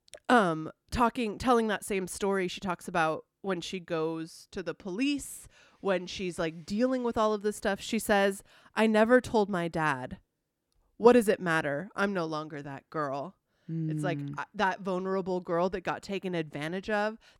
um talking telling that same story she talks about when she goes to the police, when she's like dealing with all of this stuff, she says, "I never told my dad what does it matter? I'm no longer that girl. Mm. It's like uh, that vulnerable girl that got taken advantage of,